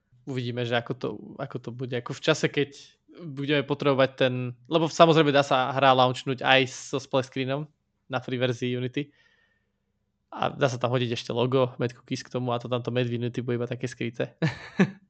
Uvidíme, že ako to, ako to, bude ako v čase, keď budeme potrebovať ten... Lebo samozřejmě dá sa hra launchnout aj so splash na free verzi Unity. A dá sa tam hodit ešte logo, medku k tomu a to tamto med Unity bude iba také skryté.